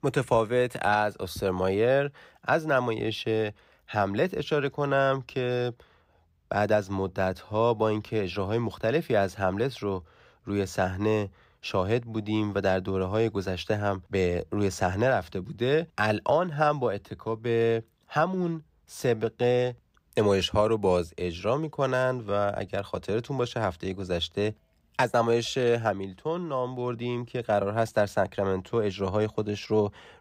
متفاوت از استرمایر از نمایش هملت اشاره کنم که بعد از مدتها ها با اینکه اجراهای مختلفی از هملت رو روی صحنه شاهد بودیم و در دوره های گذشته هم به روی صحنه رفته بوده الان هم با اتکاب به همون سبقه نمایش ها رو باز اجرا می کنن و اگر خاطرتون باشه هفته گذشته از نمایش همیلتون نام بردیم که قرار هست در سکرمنتو اجراهای خودش رو